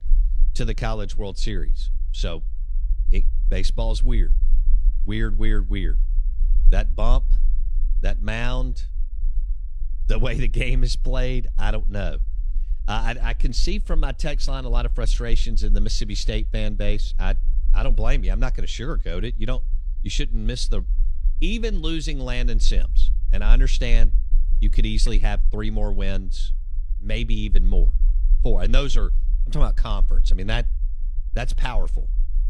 to the College World Series. So, it, baseball is weird, weird, weird, weird. That bump, that mound, the way the game is played—I don't know. I—I uh, I can see from my text line a lot of frustrations in the Mississippi State fan base. I—I I don't blame you. I'm not going to sugarcoat it. You don't. You shouldn't miss the. Even losing Landon Sims, and I understand, you could easily have three more wins, maybe even more, four. And those are, I'm talking about conference. I mean that, that's powerful.